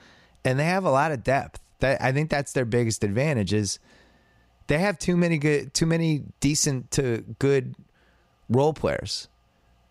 And they have a lot of depth. I think that's their biggest advantage is they have too many good too many decent to good role players.